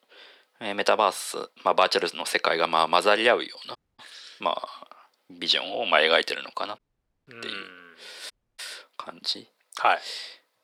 メタバース、バーチャルの世界が混ざり合うような、まあ、ビジョンをま描いてるのかなっていうの、うんはい